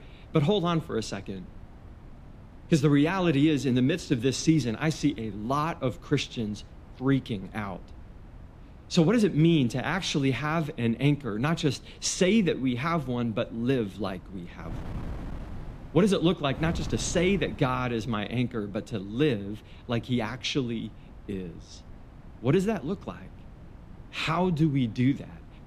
but hold on for a second. Because the reality is, in the midst of this season, I see a lot of Christians freaking out. So, what does it mean to actually have an anchor? Not just say that we have one, but live like we have one. What does it look like not just to say that God is my anchor, but to live like he actually is? What does that look like? How do we do that?